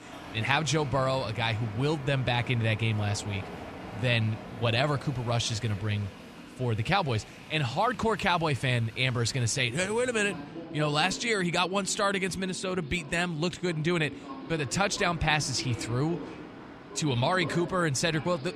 and have Joe Burrow a guy who willed them back into that game last week than whatever Cooper Rush is going to bring for the Cowboys and hardcore cowboy fan amber is going to say hey wait a minute you know, last year he got one start against Minnesota, beat them, looked good in doing it. But the touchdown passes he threw to Amari Cooper and Cedric